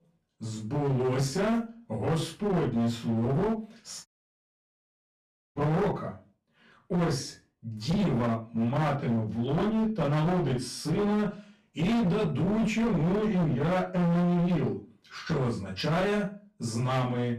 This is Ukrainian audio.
збулося. Господнє слово сказане пророка. Ось діва матиме в лоні та народить сина, і дадуть йому ім'я Еммануїл, що означає з нами